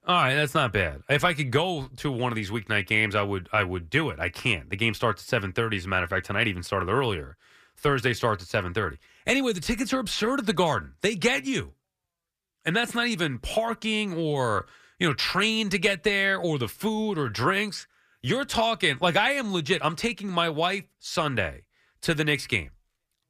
right, that's not bad. If I could go to one of these weeknight games, I would. I would do it. I can't. The game starts at seven thirty. As a matter of fact, tonight even started earlier. Thursday starts at seven thirty. Anyway, the tickets are absurd at the Garden. They get you, and that's not even parking or you know train to get there or the food or drinks. You're talking like I am legit. I'm taking my wife Sunday to the next game.